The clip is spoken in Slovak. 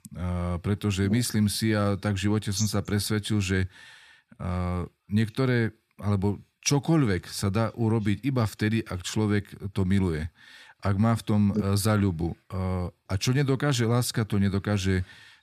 Pretože myslím si, a tak v živote som sa presvedčil, že niektoré, alebo čokoľvek sa dá urobiť iba vtedy, ak človek to miluje ak má v tom zaľubu. A čo nedokáže láska, to nedokáže